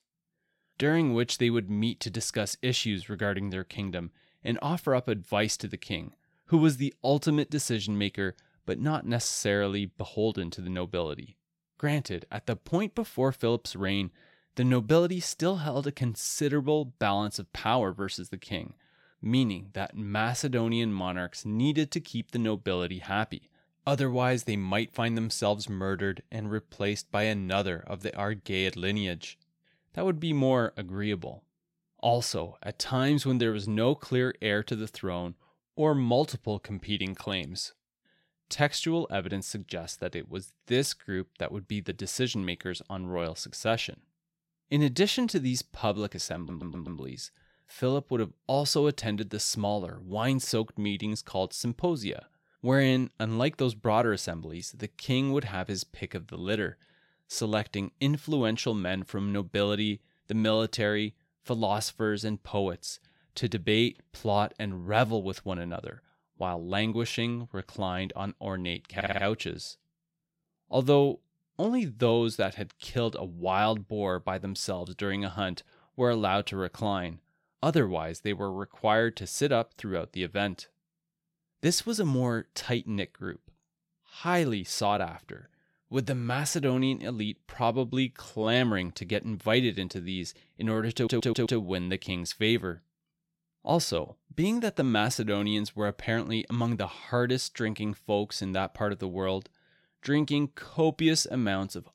during which they would meet to discuss issues regarding their kingdom and offer up advice to the king who was the ultimate decision maker but not necessarily beholden to the nobility granted at the point before philip's reign the nobility still held a considerable balance of power versus the king Meaning that Macedonian monarchs needed to keep the nobility happy, otherwise they might find themselves murdered and replaced by another of the Argeid lineage. That would be more agreeable. Also, at times when there was no clear heir to the throne or multiple competing claims. Textual evidence suggests that it was this group that would be the decision makers on royal succession. In addition to these public assemblies, Philip would have also attended the smaller wine-soaked meetings called symposia wherein unlike those broader assemblies the king would have his pick of the litter selecting influential men from nobility the military philosophers and poets to debate plot and revel with one another while languishing reclined on ornate couches although only those that had killed a wild boar by themselves during a hunt were allowed to recline Otherwise, they were required to sit up throughout the event. This was a more tight knit group, highly sought after, with the Macedonian elite probably clamoring to get invited into these in order to win the king's favor. Also, being that the Macedonians were apparently among the hardest drinking folks in that part of the world, drinking copious amounts of